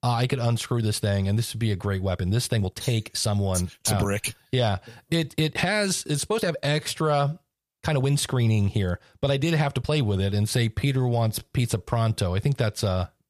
uh, I could unscrew this thing and this would be a great weapon. This thing will take someone to it's, it's brick. Yeah. It it has it's supposed to have extra kind of wind screening here, but I did have to play with it and say Peter wants pizza pronto. I think that's a uh,